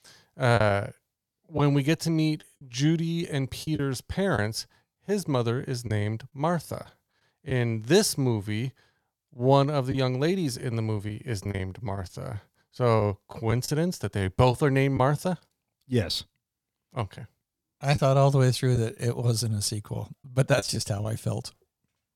uh, when we get to meet Judy and Peter's parents, his mother is named Martha. In this movie, one of the young ladies in the movie is named Martha. So, coincidence that they both are named Martha? Yes. Okay. I thought all the way through that it wasn't a sequel, but that's just how I felt.